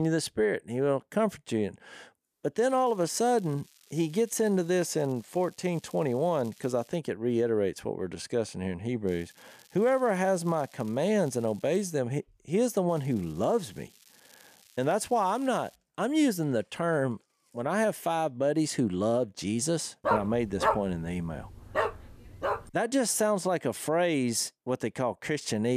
you the Spirit, and He will comfort you." And but then all of a sudden he gets into this in 1421 because i think it reiterates what we're discussing here in hebrews whoever has my commands and obeys them he, he is the one who loves me and that's why i'm not i'm using the term when i have five buddies who love jesus and i made this point in the email that just sounds like a phrase what they call